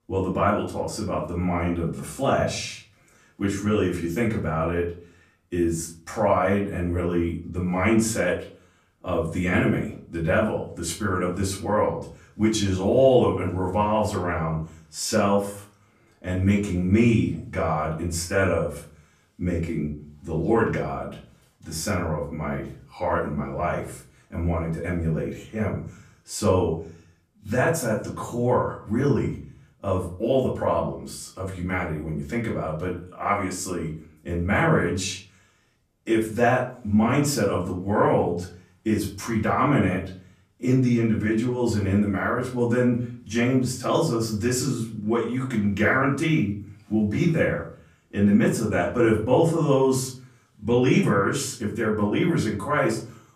Well, the Bible talks about the mind of the flesh, which, really, if you think about it, is pride and really the mindset of the enemy, the devil, the spirit of this world, which is all of, it revolves around self and making me God instead of making the Lord God the center of my. Heart in my life and wanting to emulate him. So that's at the core, really, of all the problems of humanity when you think about it. But obviously, in marriage, if that mindset of the world is predominant in the individuals and in the marriage, well, then James tells us this is what you can guarantee will be there in the midst of that. But if both of those believers, if they're believers in christ,